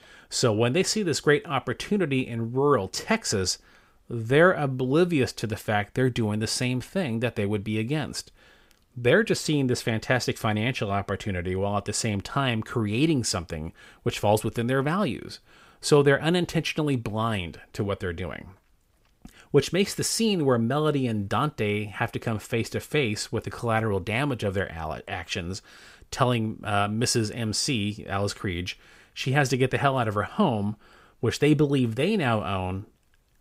so when they see this great opportunity in rural texas they're oblivious to the fact they're doing the same thing that they would be against they're just seeing this fantastic financial opportunity while at the same time creating something which falls within their values. So they're unintentionally blind to what they're doing. Which makes the scene where Melody and Dante have to come face to face with the collateral damage of their actions, telling uh, Mrs. MC, Alice Crege, she has to get the hell out of her home, which they believe they now own,